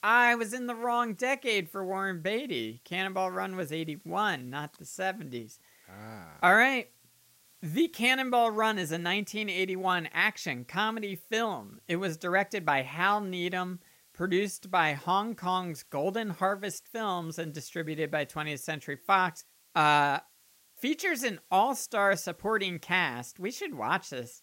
I was in the wrong decade for Warren Beatty. Cannonball Run was 81, not the 70s. Ah. All right. The Cannonball Run is a 1981 action comedy film. It was directed by Hal Needham, produced by Hong Kong's Golden Harvest Films and distributed by 20th Century Fox. Uh features an all-star supporting cast. We should watch this,